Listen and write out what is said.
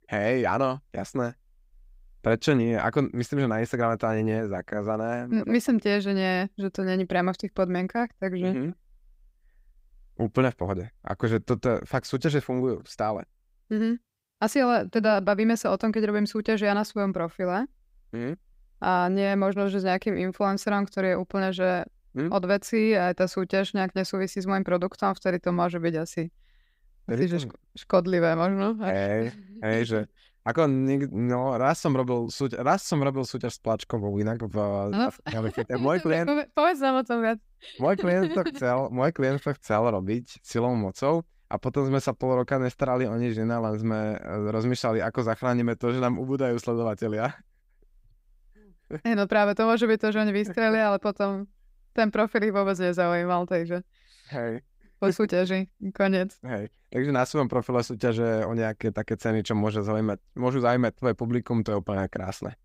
Hej, áno, jasné. Prečo nie? Ako, myslím, že na Instagrame to ani nie je zakázané. N- myslím tiež, že nie. Že to není priamo v tých podmienkách. Takže... Mm-hmm. Úplne v pohode. Akože toto, fakt súťaže fungujú stále. Mm-hmm. Asi ale, teda, bavíme sa o tom, keď robím súťaže ja na svojom profile. Mm-hmm. A nie je že s nejakým influencerom, ktorý je úplne, že... Mm. od veci aj tá súťaž nejak nesúvisí s môjim produktom, vtedy to môže byť asi, asi škodlivé možno. Hej, hej, že ako nik- no, raz som robil súťaž, som robil súťaž s plačkovou inak v... No. No. môj klient... Povedz nám o tom viac. Môj klient to chcel, môj klient to chcel robiť silou mocou a potom sme sa pol roka nestarali o nič iné, len sme rozmýšľali, ako zachránime to, že nám ubúdajú sledovatelia. No práve to môže byť to, že oni vystrelia, ale potom ten profil ich vôbec nezaujímal, takže hey. po súťaži, koniec. Takže na svojom profile súťaže o nejaké také ceny, čo môže zaujímať, môžu zaujímať tvoje publikum, to je úplne krásne.